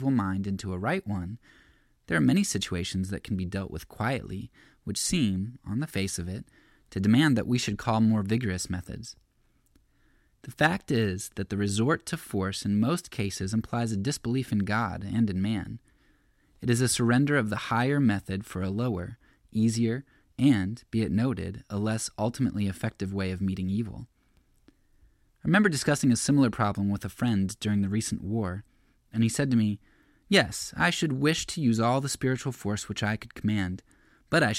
mind into a right one, there are many situations that can be dealt with quietly, which seem, on the face of it, to demand that we should call more vigorous methods. The fact is that the resort to force in most cases implies a disbelief in God and in man. It is a surrender of the higher method for a lower, easier, and, be it noted, a less ultimately effective way of meeting evil. I remember discussing a similar problem with a friend during the recent war and he said to me, "Yes, I should wish to use all the spiritual force which I could command, but I